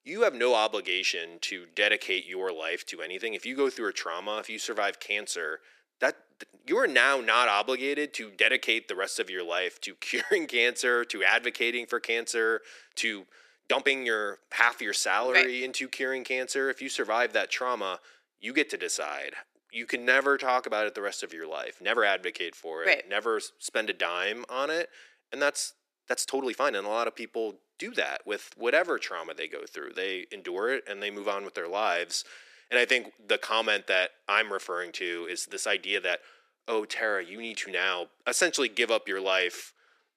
you have no obligation to dedicate your life to anything. If you go through a trauma, if you survive cancer, that you are now not obligated to dedicate the rest of your life to curing cancer, to advocating for cancer, to dumping your half your salary right. into curing cancer. If you survive that trauma, you get to decide you can never talk about it the rest of your life never advocate for it right. never spend a dime on it and that's that's totally fine and a lot of people do that with whatever trauma they go through they endure it and they move on with their lives and i think the comment that i'm referring to is this idea that oh tara you need to now essentially give up your life